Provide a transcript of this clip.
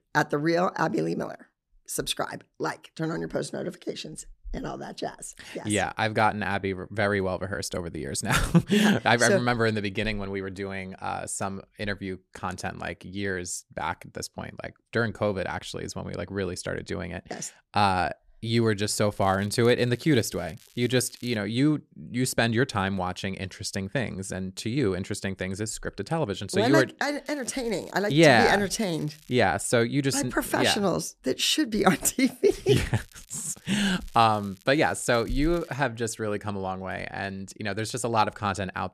at the Real Abby Lee Miller. Subscribe, like, turn on your post notifications, and all that jazz. Yes. Yeah, I've gotten Abby re- very well rehearsed over the years now. I, so, I remember in the beginning when we were doing uh, some interview content, like years back. At this point, like during COVID, actually is when we like really started doing it. Yes. Uh, you were just so far into it in the cutest way. You just, you know, you you spend your time watching interesting things, and to you, interesting things is scripted television. So well, I you were like, entertaining. I like yeah. to be entertained. Yeah. So you just By professionals yeah. that should be on TV. Yes. Um. But yeah. So you have just really come a long way, and you know, there's just a lot of content out